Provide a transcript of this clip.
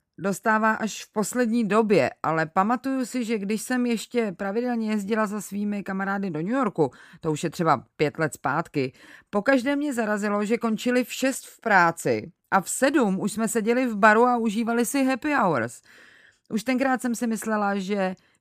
dostává až v poslední době, ale pamatuju si, že když jsem ještě pravidelně jezdila za svými kamarády do New Yorku, to už je třeba pět let zpátky, pokaždé mě zarazilo, že končili v šest v práci a v sedm už jsme seděli v baru a užívali si happy hours. Už tenkrát jsem si myslela, že